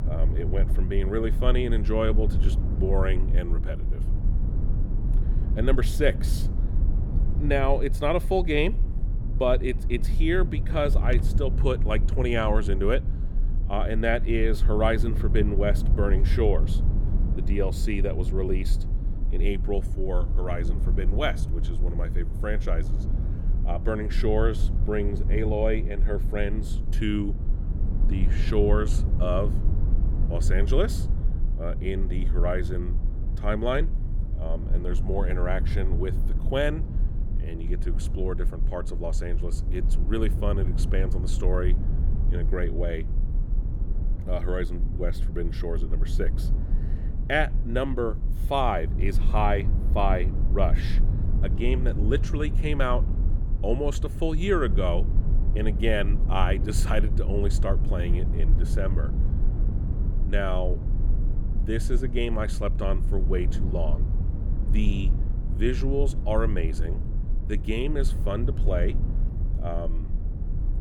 Um, it went from being really funny and enjoyable to just boring and repetitive. And number six. Now, it's not a full game, but it's, it's here because I still put like 20 hours into it. Uh, and that is Horizon Forbidden West Burning Shores, the DLC that was released in April for Horizon Forbidden West, which is one of my favorite franchises. Uh, Burning Shores brings Aloy and her friends to the shores of Los Angeles uh, in the Horizon timeline. Um, and there's more interaction with the Quen. And you get to explore different parts of Los Angeles. It's really fun. It expands on the story in a great way. Uh, Horizon West Forbidden Shores at number six. At number five is Hi Fi Rush, a game that literally came out almost a full year ago. And again, I decided to only start playing it in December. Now, this is a game I slept on for way too long. The visuals are amazing. The game is fun to play. Um,